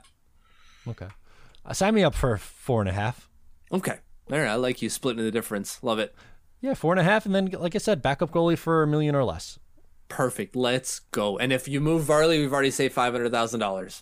Okay. Uh, sign me up for four and a half. Okay, All right. I like you splitting the difference. Love it. Yeah, four and a half, and then like I said, backup goalie for a million or less. Perfect. Let's go. And if you move Varley we've already saved five hundred thousand dollars.